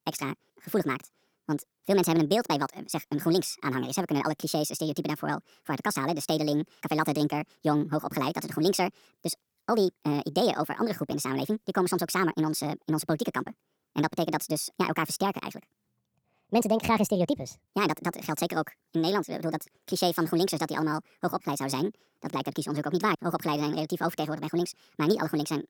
extra gevoelig maakt. Want. Veel mensen hebben een beeld bij wat zeg, een GroenLinks-aanhanger is. We kunnen alle clichés en stereotypen daarvoor al voor uit de kast halen. De stedeling, café latte drinker jong, hoogopgeleid, dat is de GroenLinkser. Dus al die uh, ideeën over andere groepen in de samenleving. die komen soms ook samen in onze, in onze politieke kampen. En dat betekent dat ze dus ja, elkaar versterken, eigenlijk. Mensen denken graag in stereotypes. Ja, dat, dat geldt zeker ook in Nederland. Ik bedoel, dat cliché van de GroenLinksers, dat die allemaal. Hoogopgeleid zou zijn, dat blijkt uit kiesonderzoek ook niet waar. Hoogopgeleiden zijn relatief overtegenwoordigd bij GroenLinks, maar niet alle GroenLinks zijn